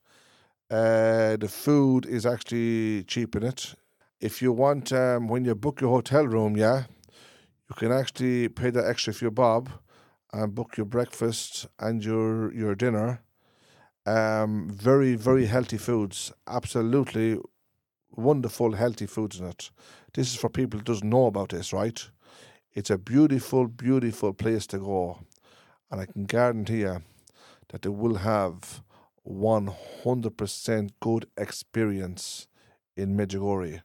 Uh, the food is actually cheap in it. If you want, um, when you book your hotel room, yeah, you can actually pay that extra for your Bob and book your breakfast and your your dinner. Um, very, very healthy foods, absolutely wonderful, healthy foods in it. This is for people who does not know about this, right? It's a beautiful, beautiful place to go and I can guarantee you that they will have 100% good experience in Medjugorje.